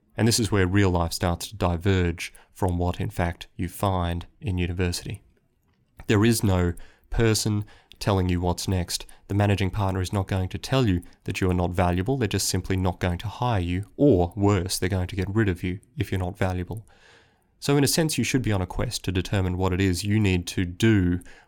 and this is where real life starts to diverge from what, in fact, you find in university. There is no person telling you what's next. The managing partner is not going to tell you that you are not valuable. They're just simply not going to hire you, or worse, they're going to get rid of you if you're not valuable. So, in a sense, you should be on a quest to determine what it is you need to do,